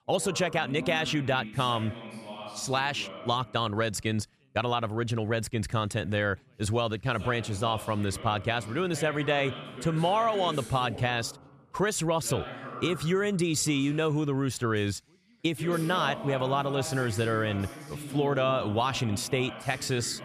Also, check out nickashew.com slash locked on Redskins. Got a lot of original Redskins content there as well that kind of branches off from this podcast. We're doing this every day. Tomorrow on the podcast, Chris Russell. If you're in D.C., you know who the rooster is. If you're not, we have a lot of listeners that are in Florida, Washington State, Texas.